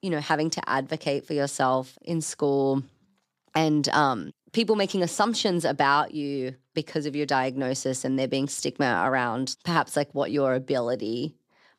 you know having to advocate for yourself in school and um, people making assumptions about you because of your diagnosis and there being stigma around perhaps like what your ability